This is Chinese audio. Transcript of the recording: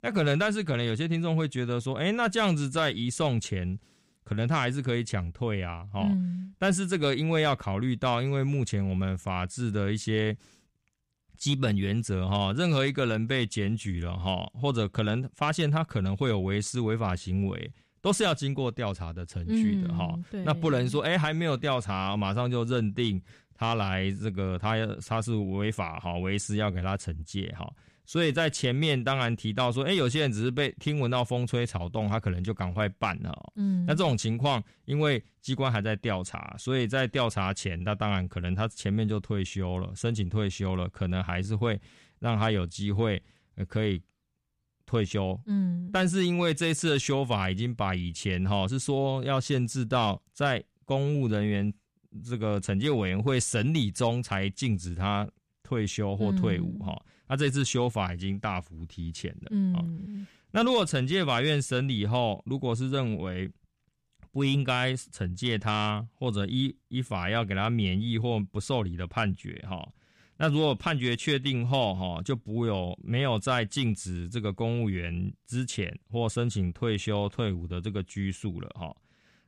可能，但是可能有些听众会觉得说，哎、欸，那这样子在移送前，可能他还是可以抢退啊，哈。但是这个因为要考虑到，因为目前我们法治的一些基本原则哈，任何一个人被检举了哈，或者可能发现他可能会有违失违法行为。都是要经过调查的程序的哈、嗯，那不能说诶、欸、还没有调查，马上就认定他来这个他他是违法哈，为师要给他惩戒哈。所以在前面当然提到说，诶、欸、有些人只是被听闻到风吹草动，他可能就赶快办了。嗯，那这种情况，因为机关还在调查，所以在调查前，那当然可能他前面就退休了，申请退休了，可能还是会让他有机会呃可以。退休，嗯，但是因为这次的修法已经把以前哈是说要限制到在公务人员这个惩戒委员会审理中才禁止他退休或退伍哈、嗯，那这次修法已经大幅提前了嗯。那如果惩戒法院审理后，如果是认为不应该惩戒他，或者依依法要给他免疫或不受理的判决哈。那如果判决确定后，哈，就不有没有再禁止这个公务员之前或申请退休退伍的这个拘束了，哈